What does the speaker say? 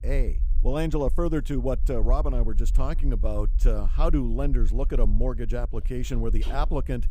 angela further to what uh, rob and i were just talking about uh, how do lenders look at a mortgage application where the applicant